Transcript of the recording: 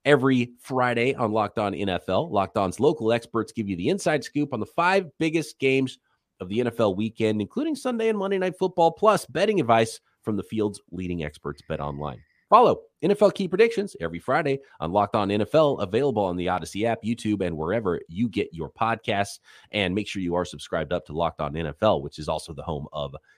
every Friday on locked on NFL. Locked on's local experts give you the inside scoop on the five biggest games of the NFL weekend, including Sunday and Monday night football, plus betting advice. From the field's leading experts bet online. Follow NFL key predictions every Friday on Locked On NFL, available on the Odyssey app, YouTube, and wherever you get your podcasts. And make sure you are subscribed up to Locked On NFL, which is also the home of